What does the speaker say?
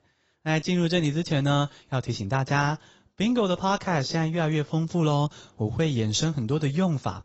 。那进入这里之前呢，要提醒大家，Bingo 的 Podcast 现在越来越丰富喽。我会延伸很多的用法